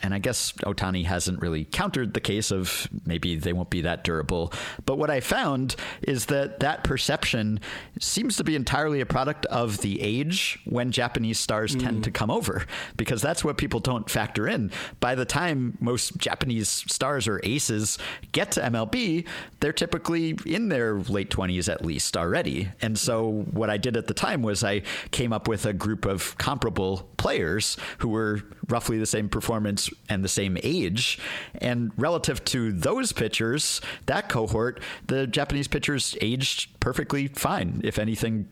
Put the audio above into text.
And I guess Otani hasn't really countered the case of maybe they won't be that durable. But what I found is that that perception seems to be entirely a product of the age when Japanese stars mm. tend to come over, because that's what people don't factor in. By the time most Japanese stars or aces get to MLB, they're typically in their late 20s at least already. And so what I did at the time was I came up with a group of comparable players who were roughly the same performance and the same age and relative to those pitchers that cohort the japanese pitchers aged perfectly fine if anything